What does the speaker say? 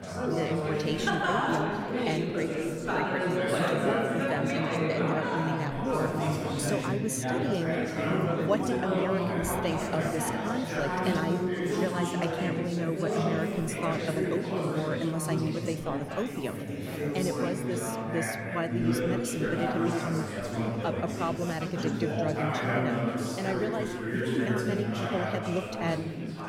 the importation of opium and great, great britain went to war with them and, and ended up winning that war so i was studying what did americans think of this conflict and i realized i can't really know what americans thought of an opium war unless i knew what they thought of opium hmm. and it was this, this widely used medicine but it had become a, a problematic addictive drug in china and i realized really not many people had looked at